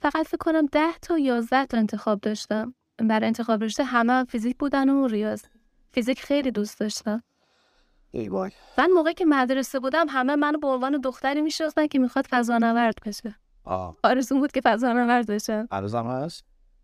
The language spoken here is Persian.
فکر کنم ده تا یازده تا انتخاب داشتم برای انتخاب رشته همه فیزیک بودن و ریاض فیزیک خیلی دوست داشتم ای بای. من موقعی که مدرسه بودم همه منو به عنوان دختری میشناختن که میخواد فضا ورد بشه آرزو بود که فضا نورد بشم الان هست